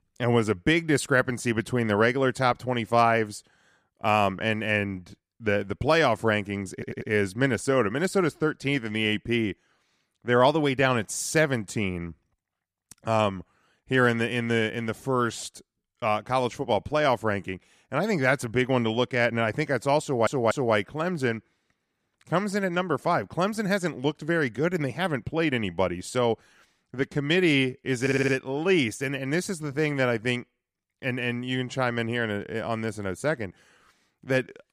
and was a big discrepancy between the regular top twenty fives, um, and and the the playoff rankings is Minnesota. Minnesota's thirteenth in the AP. They're all the way down at seventeen. Um. Here in the in the in the first uh, college football playoff ranking, and I think that's a big one to look at, and I think that's also why Clemson comes in at number five. Clemson hasn't looked very good, and they haven't played anybody, so the committee is at least, and, and this is the thing that I think, and and you can chime in here in a, on this in a second, that